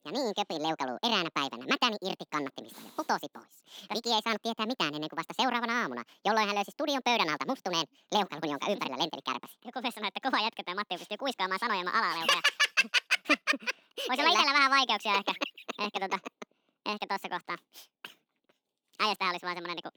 Ja niin köpin leukaluu eräänä päivänä. Mätäni irti kannattimista ja putosi pois. Täh... Viki ei saanut tietää mitään ennen kuin vasta seuraavana aamuna, jolloin hän löysi studion pöydän alta mustuneen leukaluun, jonka ympärillä lenteli kärpäsi. Joku myös sanoi, että kova jätkä tämä Matti pystyy kuiskaamaan sanojen alaleuka. Ois Voisi olla itsellä vähän vaikeuksia ehkä. Ehkä tåta... Ehkä tossa kohtaa. Aies tähän olisi vaan semmoinen, niin kuin